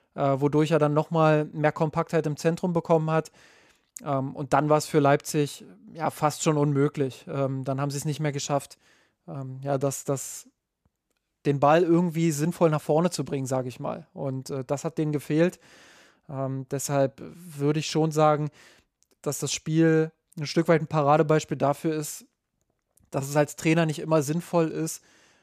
wodurch er dann noch mal mehr Kompaktheit im Zentrum bekommen hat. Um, und dann war es für Leipzig ja fast schon unmöglich. Um, dann haben sie es nicht mehr geschafft, um, ja, dass das den Ball irgendwie sinnvoll nach vorne zu bringen, sage ich mal. Und uh, das hat denen gefehlt. Um, deshalb würde ich schon sagen, dass das Spiel ein Stück weit ein Paradebeispiel dafür ist, dass es als Trainer nicht immer sinnvoll ist,